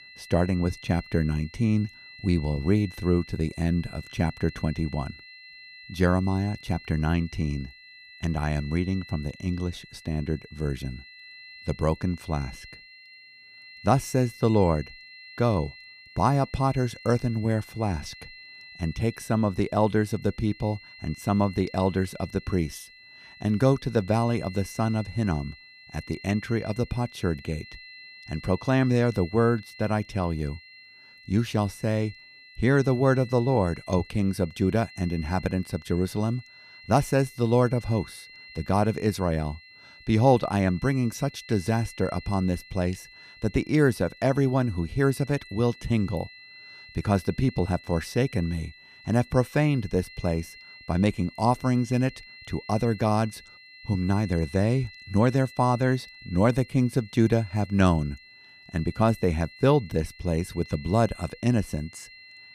Starting with chapter 19, we will read through to the end of chapter 21. Jeremiah chapter 19, and I am reading from the English Standard Version, The Broken Flask. Thus says the Lord, Go, buy a potter's earthenware flask, and take some of the elders of the people, and some of the elders of the priests, and go to the valley of the son of Hinnom, at the entry of the potsherd gate, and proclaim there the words that i tell you you shall say hear the word of the lord o kings of judah and inhabitants of jerusalem thus says the lord of hosts the god of israel behold i am bringing such disaster upon this place that the ears of everyone who hears of it will tingle because the people have forsaken me and have profaned this place by making offerings in it to other gods. Whom neither they, nor their fathers, nor the kings of Judah have known, and because they have filled this place with the blood of innocents,